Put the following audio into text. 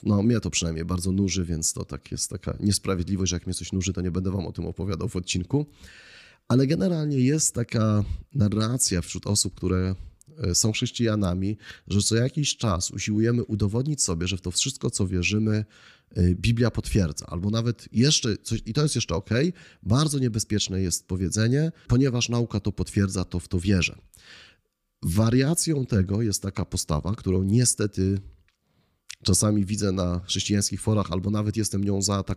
no mnie to przynajmniej bardzo nuży, więc to tak jest taka niesprawiedliwość, że jak mnie coś nuży, to nie będę Wam o tym opowiadał w odcinku. Ale generalnie jest taka narracja wśród osób, które... Są chrześcijanami, że co jakiś czas usiłujemy udowodnić sobie, że to wszystko, co wierzymy, Biblia potwierdza. Albo nawet jeszcze, coś, i to jest jeszcze okej, okay, bardzo niebezpieczne jest powiedzenie, ponieważ nauka to potwierdza, to w to wierzę. Wariacją tego jest taka postawa, którą niestety czasami widzę na chrześcijańskich forach, albo nawet jestem nią